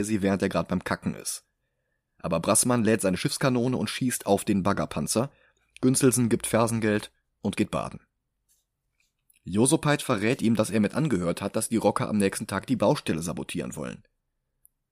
während er gerade beim Kacken ist. Aber Brassmann lädt seine Schiffskanone und schießt auf den Baggerpanzer. Günzelsen gibt Fersengeld und geht baden. Josopheit verrät ihm, dass er mit angehört hat, dass die Rocker am nächsten Tag die Baustelle sabotieren wollen.